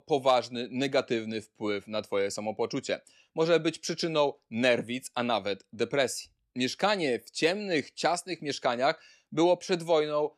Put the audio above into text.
poważny, negatywny wpływ na Twoje samopoczucie. Może być przyczyną nerwic, a nawet depresji. Mieszkanie w ciemnych, ciasnych mieszkaniach było przed wojną